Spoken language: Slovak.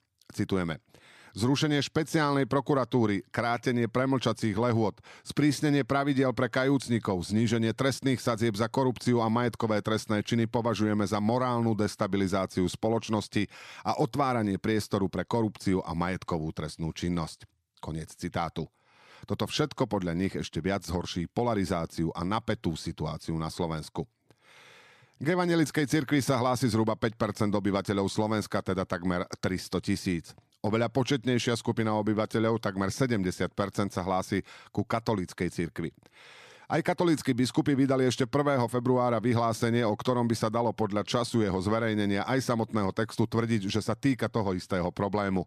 Citujeme. Zrušenie špeciálnej prokuratúry, krátenie premlčacích lehôd, sprísnenie pravidel pre kajúcnikov, zníženie trestných sadzieb za korupciu a majetkové trestné činy považujeme za morálnu destabilizáciu spoločnosti a otváranie priestoru pre korupciu a majetkovú trestnú činnosť. Konec citátu. Toto všetko podľa nich ešte viac zhorší polarizáciu a napetú situáciu na Slovensku. K evangelickej cirkvi sa hlási zhruba 5% obyvateľov Slovenska, teda takmer 300 tisíc. Oveľa početnejšia skupina obyvateľov, takmer 70% sa hlási ku katolíckej cirkvi. Aj katolícky biskupy vydali ešte 1. februára vyhlásenie, o ktorom by sa dalo podľa času jeho zverejnenia aj samotného textu tvrdiť, že sa týka toho istého problému